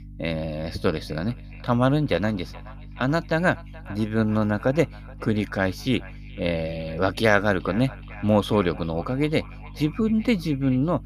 、えー、ストレスがね、溜まるんじゃないんです。あなたが自分の中で繰り返し、えー、湧き上がるかね、妄想力のおかげで、自分で自分の